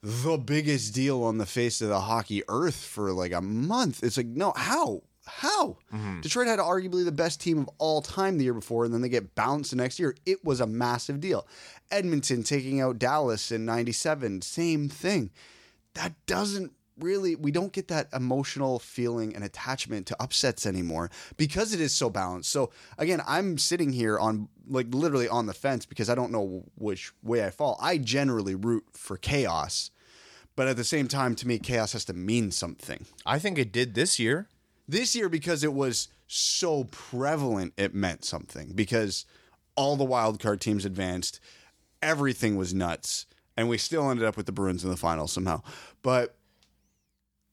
the biggest deal on the face of the hockey earth for like a month. It's like, no, how how mm-hmm. detroit had arguably the best team of all time the year before and then they get bounced the next year it was a massive deal edmonton taking out dallas in 97 same thing that doesn't really we don't get that emotional feeling and attachment to upsets anymore because it is so balanced so again i'm sitting here on like literally on the fence because i don't know which way i fall i generally root for chaos but at the same time to me chaos has to mean something i think it did this year this year, because it was so prevalent, it meant something. Because all the wild card teams advanced, everything was nuts, and we still ended up with the Bruins in the final somehow. But